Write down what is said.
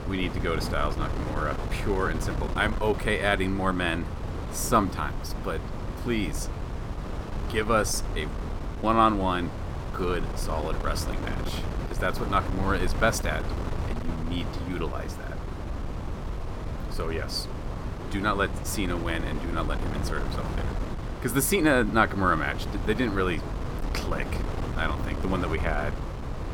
we need to go to Styles Nakamura pure and simple. I'm okay adding more men sometimes, but please give us a. One on one, good, solid wrestling match. Because that's what Nakamura is best at, and you need to utilize that. So, yes, do not let Cena win, and do not let him insert himself later. Because the Cena Nakamura match, they didn't really click, I don't think. The one that we had